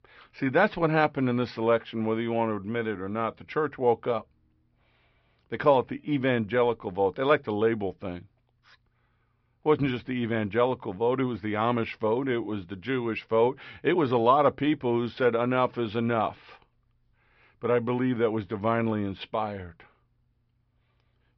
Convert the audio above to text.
See, that's what happened in this election, whether you want to admit it or not. The church woke up. They call it the evangelical vote. They like to label things. It wasn't just the evangelical vote, it was the Amish vote, it was the Jewish vote. It was a lot of people who said, Enough is enough. But I believe that was divinely inspired.